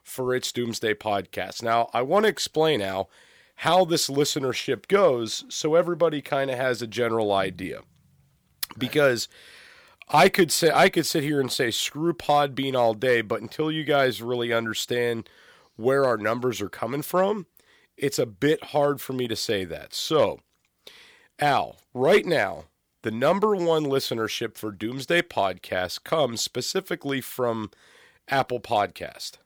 for its Doomsday Podcast. Now, I want to explain, Al, how this listenership goes so everybody kind of has a general idea. Because I could say I could sit here and say, screw pod bean all day, but until you guys really understand where our numbers are coming from, it's a bit hard for me to say that. So, Al, right now. The number one listenership for Doomsday Podcast comes specifically from Apple Podcast.